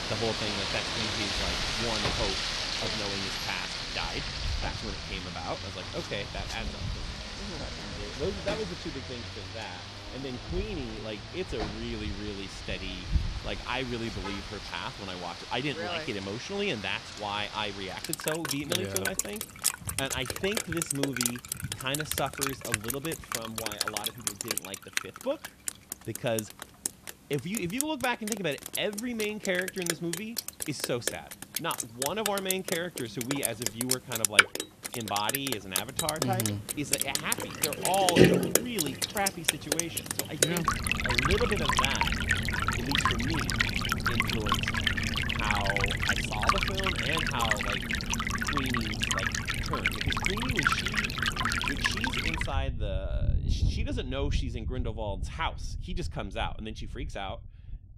the whole thing like that's when his like one hope of knowing his past died that's when it came about And i was like okay that adds up for me mm-hmm. and the, those that was the two big things for that and then queenie like it's a really really steady like I really believe her path when I watched it. I didn't really? like it emotionally, and that's why I reacted so vehemently yeah. to it, I think. And I think this movie kind of suffers a little bit from why a lot of people didn't like the fifth book. Because if you if you look back and think about it, every main character in this movie is so sad. Not one of our main characters, who we as a viewer kind of like embody as an avatar type, mm-hmm. is happy. They're all in a really crappy situation. So I yeah. think a little bit of that. At least for me, influenced how I saw the film and how like Queenie's like turn because Queenie when she when she's inside the she doesn't know she's in Grindelwald's house. He just comes out and then she freaks out.